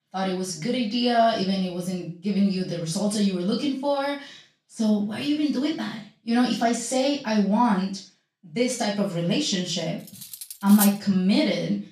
thought it was a good idea, even it wasn't giving you the results that you were looking for. So why are you even doing that? You know, if I say I want this type of relationship, am I committed